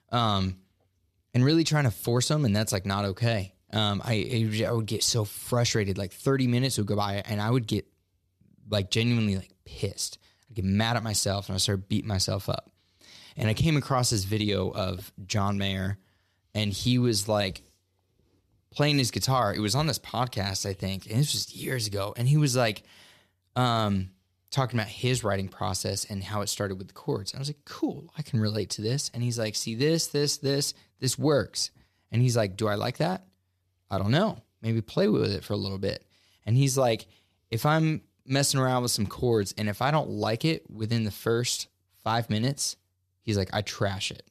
um, and really trying to force them, and that's like not okay. Um, I I would get so frustrated. Like thirty minutes would go by, and I would get like genuinely like pissed. I would get mad at myself, and I start beating myself up. And I came across this video of John Mayer, and he was like playing his guitar. It was on this podcast, I think, and it was just years ago. And he was like, um. Talking about his writing process and how it started with the chords. And I was like, cool, I can relate to this. And he's like, see this, this, this, this works. And he's like, Do I like that? I don't know. Maybe play with it for a little bit. And he's like, if I'm messing around with some chords and if I don't like it within the first five minutes, he's like, I trash it.